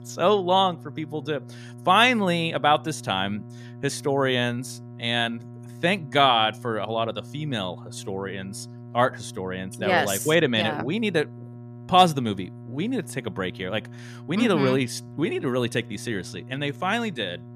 so long for people to finally about this time historians and thank God for a lot of the female historians, art historians that yes. were like, "Wait a minute, yeah. we need to pause the movie. We need to take a break here. Like, we need mm-hmm. to really we need to really take these seriously. And they finally did.